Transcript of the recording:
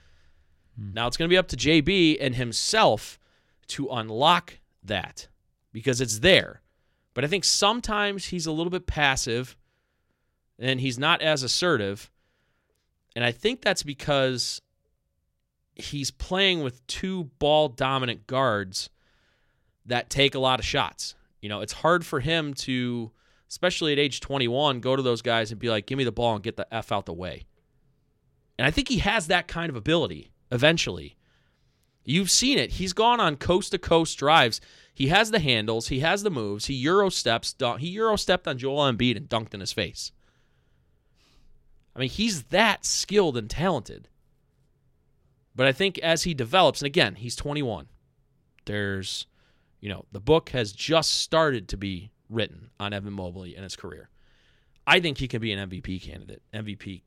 Hmm. Now it's going to be up to JB and himself to unlock that because it's there. But I think sometimes he's a little bit passive and he's not as assertive. And I think that's because he's playing with two ball dominant guards that take a lot of shots. You know, it's hard for him to, especially at age 21, go to those guys and be like, give me the ball and get the F out the way. And I think he has that kind of ability eventually. You've seen it, he's gone on coast to coast drives. He has the handles, he has the moves, he euro steps. Dunk, he euro stepped on Joel Embiid and dunked in his face. I mean, he's that skilled and talented. But I think as he develops and again, he's 21. There's you know, the book has just started to be written on Evan Mobley and his career. I think he could be an MVP candidate, MVP